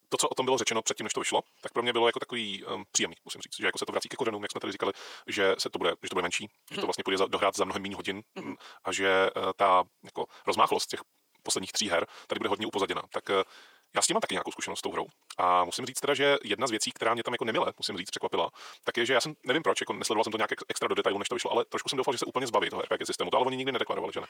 to co o tom bylo řečeno předtím než to vyšlo, tak pro mě bylo jako takový um, příjemný, musím říct, že jako se to vrací ke kořenům, jak jsme tady říkali, že se to bude, že to bude menší, hmm. že to vlastně půjde za, dohrát za mnohem méně hodin hmm. a že uh, ta jako rozmáchlost těch posledních tří her tady bude hodně upozaděná. Tak uh, já s tím mám taky nějakou zkušenost s tou hrou. A musím říct teda, že jedna z věcí, která mě tam jako nemile, musím říct, překvapila, tak je, že já jsem, nevím proč, jako nesledoval jsem to nějak extra do detailu, než to vyšlo, ale trošku jsem doufal, že se úplně zbaví toho RPG systému. To ale oni nikdy nedeklarovali, že ne? Um,